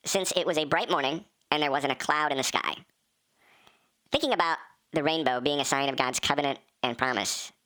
since it was a bright morning and there wasn't a cloud in the sky. Thinking about the rainbow being a sign of God's covenant and promise,